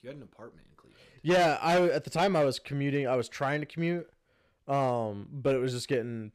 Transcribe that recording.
You had an apartment in Cleveland. Yeah. I, at the time I was commuting, I was trying to commute. Um, but it was just getting